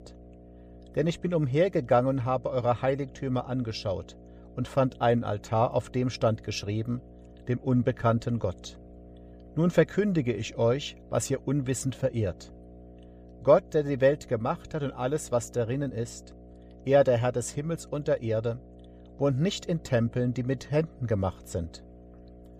Denn ich bin umhergegangen und habe eure Heiligtümer angeschaut und fand einen Altar, auf dem stand geschrieben: Dem unbekannten Gott. Nun verkündige ich euch, was ihr unwissend verehrt. Gott, der die Welt gemacht hat und alles, was darinnen ist, er, der Herr des Himmels und der Erde, wohnt nicht in Tempeln, die mit Händen gemacht sind.